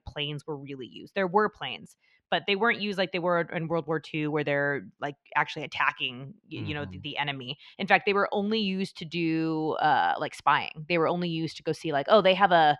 planes were really used. There were planes, but they weren't used like they were in World War II where they're like actually attacking, you, mm. you know, the, the enemy. In fact, they were only used to do uh, like spying. They were only used to go see like, oh, they have a,